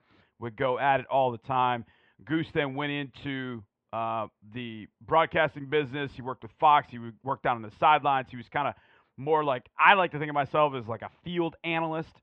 would go at it all the time goose then went into uh, the broadcasting business he worked with fox he worked down on the sidelines he was kind of more like i like to think of myself as like a field analyst